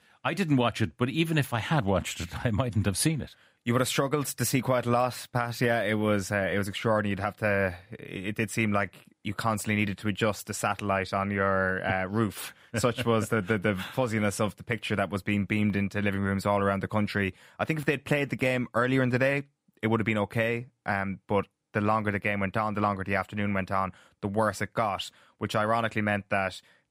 I didn't watch it, but even if I had watched it, I mightn't have seen it. You would have struggled to see quite a lot, Pat. Yeah, it was, uh, it was extraordinary. You'd have to... It, it did seem like... You constantly needed to adjust the satellite on your uh, roof. Such was the, the, the fuzziness of the picture that was being beamed into living rooms all around the country. I think if they'd played the game earlier in the day, it would have been okay. Um, but the longer the game went on, the longer the afternoon went on, the worse it got, which ironically meant that